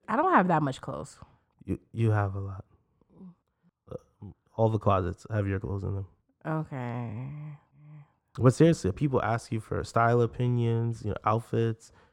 I don't have that much clothes you you have a lot all the closets have your clothes in them. Okay. But seriously, people ask you for style opinions, you know, outfits.